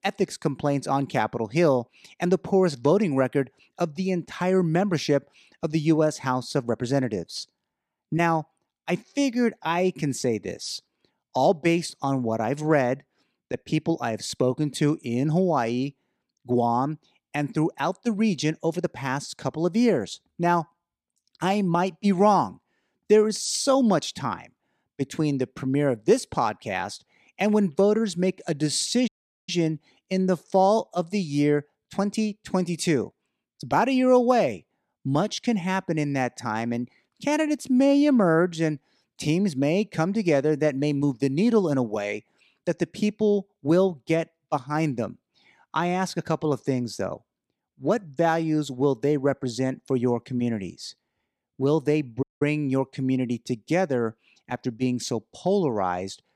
ethics complaints on Capitol Hill and the poorest voting record of the entire membership of the U.S. House of Representatives. Now, I figured I can say this, all based on what I've read, the people I've spoken to in Hawaii, Guam, and throughout the region over the past couple of years. Now, I might be wrong, there is so much time. Between the premiere of this podcast and when voters make a decision in the fall of the year 2022, it's about a year away. Much can happen in that time, and candidates may emerge and teams may come together that may move the needle in a way that the people will get behind them. I ask a couple of things, though. What values will they represent for your communities? Will they bring your community together? After being so polarized